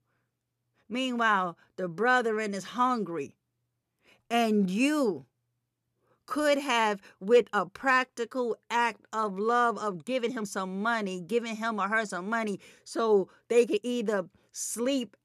Meanwhile the brother is hungry and you could have with a practical act of love of giving him some money giving him or her some money so they could either sleep